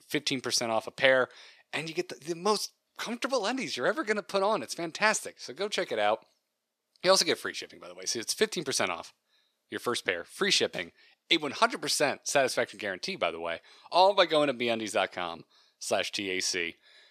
15% off a pair, and you get the, the most comfortable undies you're ever going to put on. It's fantastic. So go check it out. You also get free shipping, by the way. So it's 15% off your first pair, free shipping, a 100% satisfaction guarantee, by the way, all by going to MeUndies.com slash TAC.